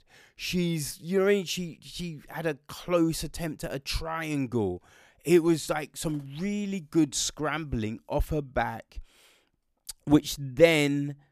She's, you know, what I mean? she she had a close attempt at a triangle. It was like some really good scrambling off her back, which then